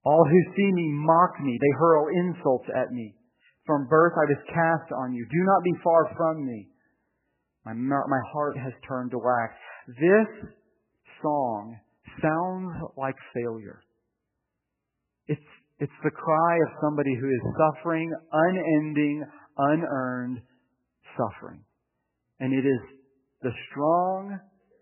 All who see me mock me. They hurl insults at me. From birth, I was cast on you. Do not be far from me. My, my heart has turned to wax. This song sounds like failure. It's, it's the cry of somebody who is suffering, unending, unearned suffering. And it is. The strong